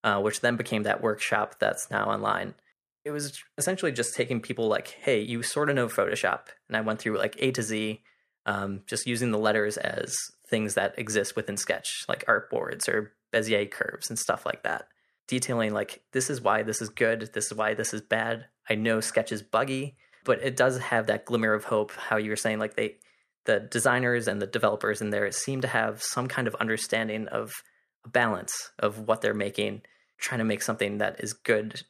uh, which then became that workshop that's now online. It was essentially just taking people like, hey, you sort of know Photoshop. And I went through like A to Z. Um, just using the letters as things that exist within sketch, like artboards or bezier curves and stuff like that. Detailing like this is why this is good, this is why this is bad. I know sketch is buggy, but it does have that glimmer of hope, how you were saying like they the designers and the developers in there seem to have some kind of understanding of a balance of what they're making, trying to make something that is good